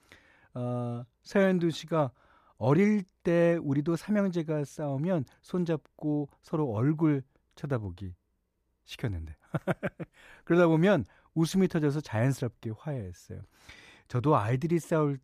아, 서현두씨가 어릴 때 우리도 삼형제가 싸우면 손잡고 서로 얼굴 쳐다보기 시켰는데 그러다 보면 웃음이 터져서 자연스럽게 화해했어요. 저도 아이들이 싸울